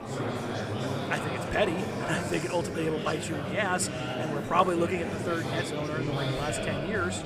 I think it's petty. I think it ultimately it'll bite you in the ass. And we're probably looking at the third Nets owner in the, like the last ten years,